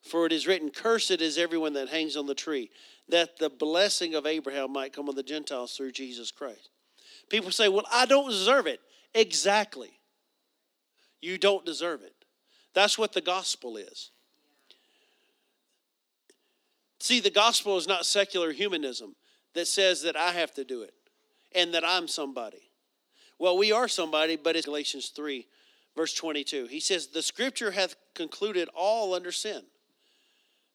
for it is written, Cursed is everyone that hangs on the tree, that the blessing of Abraham might come on the Gentiles through Jesus Christ. People say, well, I don't deserve it. Exactly. You don't deserve it. That's what the gospel is. See, the gospel is not secular humanism that says that I have to do it and that I'm somebody. Well, we are somebody, but it's Galatians 3, verse 22. He says, The scripture hath concluded all under sin